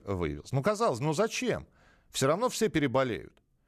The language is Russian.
выявилось. Ну, казалось бы, ну зачем? Все равно все переболеют.